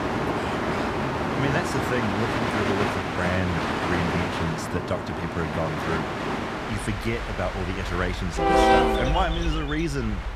Oh, wow. I mean, that's the thing looking through all the different brand reinventions that Dr. Pepper had gone through, you forget about all the iterations of this yeah. stuff. And why? I mean, there's a reason